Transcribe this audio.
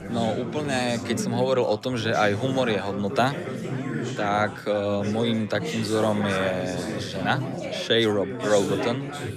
no úplne, keď som hovoril o tom, že aj humor je hodnota, tak e, môjim takým vzorom je žena, Shay Rob- Roboton.